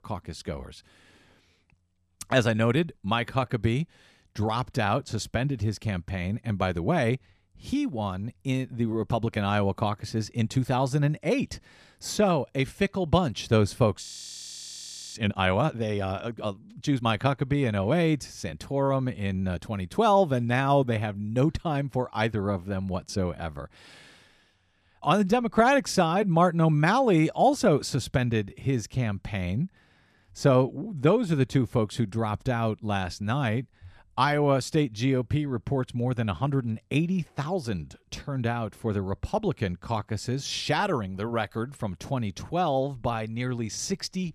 caucus goers. As I noted, Mike Huckabee dropped out, suspended his campaign, and by the way, he won in the Republican Iowa caucuses in two thousand and eight. So a fickle bunch those folks in Iowa. They. Uh, uh, uh, Choose Mike Huckabee in 08, Santorum in 2012, and now they have no time for either of them whatsoever. On the Democratic side, Martin O'Malley also suspended his campaign. So those are the two folks who dropped out last night. Iowa State GOP reports more than 180,000 turned out for the Republican caucuses, shattering the record from 2012 by nearly